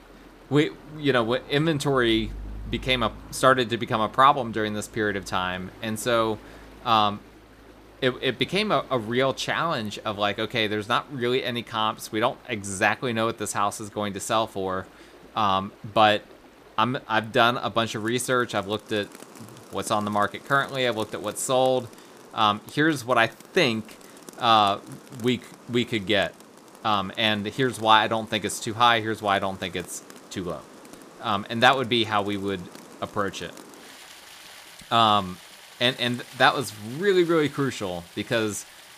we you know what inventory became a started to become a problem during this period of time and so um it, it became a, a real challenge of like okay there's not really any comps we don't exactly know what this house is going to sell for um, but i'm i've done a bunch of research i've looked at what's on the market currently i've looked at what's sold um, here's what I think uh we we could get um and here's why I don't think it's too high here's why I don't think it's too low um, and that would be how we would approach it um and and that was really really crucial because